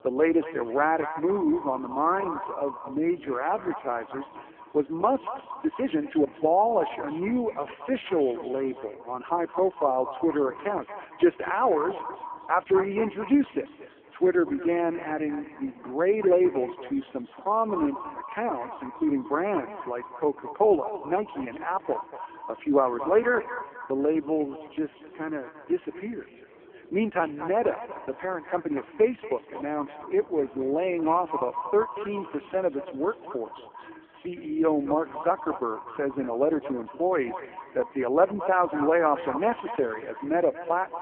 The latest erratic move on the minds of major advertisers. Was Musk's decision to abolish a new official label on high profile Twitter accounts just hours after he introduced it? Twitter began adding the gray labels to some prominent accounts, including brands like Coca Cola, Nike, and Apple. A few hours later, the labels just kind of disappeared. Meantime, Meta. The parent company of Facebook announced it was laying off about 13% of its workforce. CEO Mark Zuckerberg says in a letter to employees that the 11,000 layoffs are necessary as meta